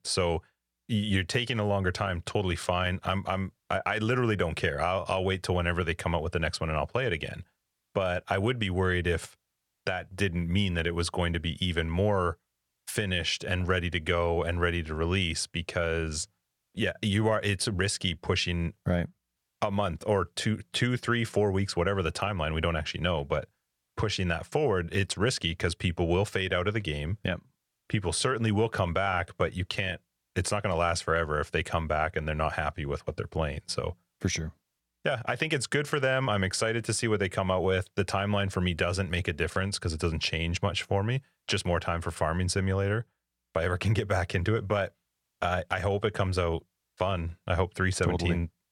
so you're taking a longer time totally fine i'm i'm i literally don't care I'll, I'll wait till whenever they come out with the next one and i'll play it again but i would be worried if that didn't mean that it was going to be even more finished and ready to go and ready to release because yeah you are it's risky pushing right a month or two, two, three, four weeks, whatever the timeline. We don't actually know, but pushing that forward, it's risky because people will fade out of the game. Yeah, people certainly will come back, but you can't. It's not going to last forever if they come back and they're not happy with what they're playing. So for sure, yeah, I think it's good for them. I'm excited to see what they come out with. The timeline for me doesn't make a difference because it doesn't change much for me. Just more time for Farming Simulator. If I ever can get back into it, but uh, I hope it comes out fun. I hope three seventeen. Totally.